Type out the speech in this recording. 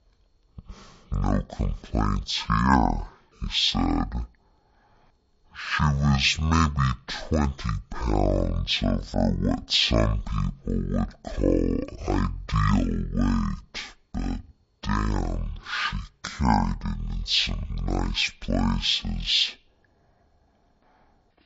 No complaints here, he said. She was maybe twenty pounds over what some people would call ideal weight, but damn, she carried it in some nice places.